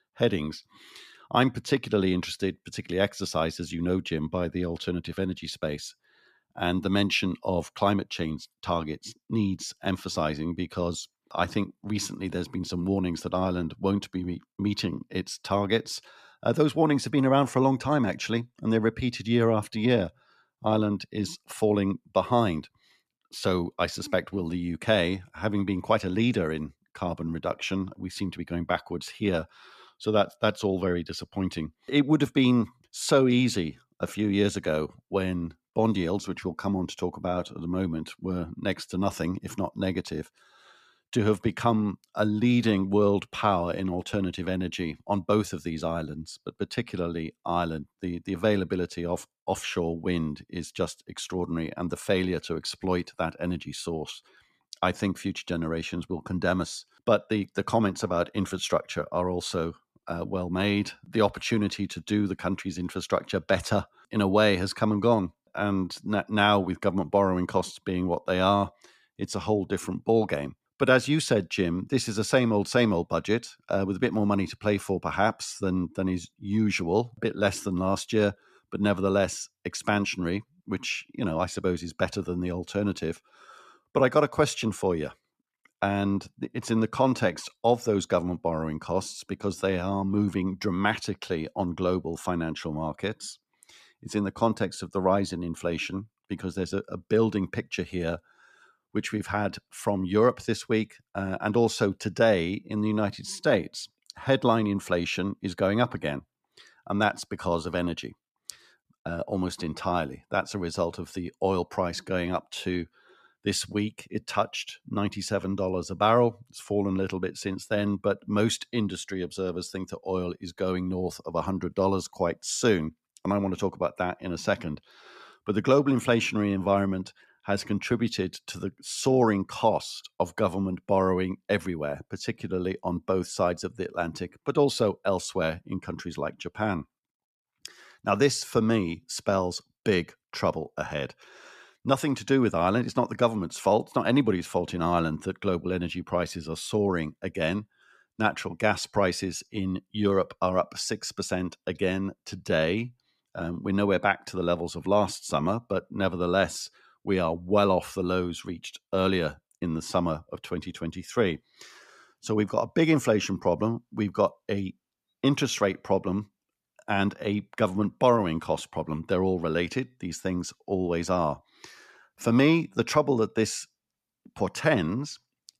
headings. I'm particularly interested, particularly exercised, as you know, Jim, by the alternative energy space, and the mention of climate change targets needs emphasizing because. I think recently there's been some warnings that Ireland won't be meeting its targets. Uh, those warnings have been around for a long time actually and they're repeated year after year. Ireland is falling behind. So I suspect will the UK having been quite a leader in carbon reduction we seem to be going backwards here. So that that's all very disappointing. It would have been so easy a few years ago when bond yields which we'll come on to talk about at the moment were next to nothing if not negative to have become a leading world power in alternative energy on both of these islands, but particularly Ireland. The, the availability of offshore wind is just extraordinary and the failure to exploit that energy source, I think future generations will condemn us. But the, the comments about infrastructure are also uh, well made. The opportunity to do the country's infrastructure better in a way has come and gone. And n- now with government borrowing costs being what they are, it's a whole different ball game. But as you said, Jim, this is the same old, same old budget uh, with a bit more money to play for, perhaps than than is usual, a bit less than last year, but nevertheless expansionary, which you know I suppose is better than the alternative. But I got a question for you, and it's in the context of those government borrowing costs because they are moving dramatically on global financial markets. It's in the context of the rise in inflation because there's a, a building picture here. Which we've had from Europe this week uh, and also today in the United States. Headline inflation is going up again. And that's because of energy uh, almost entirely. That's a result of the oil price going up to this week. It touched $97 a barrel. It's fallen a little bit since then, but most industry observers think that oil is going north of $100 quite soon. And I want to talk about that in a second. But the global inflationary environment. Has contributed to the soaring cost of government borrowing everywhere, particularly on both sides of the Atlantic, but also elsewhere in countries like Japan. Now, this for me spells big trouble ahead. Nothing to do with Ireland. It's not the government's fault. It's not anybody's fault in Ireland that global energy prices are soaring again. Natural gas prices in Europe are up 6% again today. Um, we're nowhere back to the levels of last summer, but nevertheless, we are well off the lows reached earlier in the summer of 2023 so we've got a big inflation problem we've got a interest rate problem and a government borrowing cost problem they're all related these things always are for me the trouble that this portends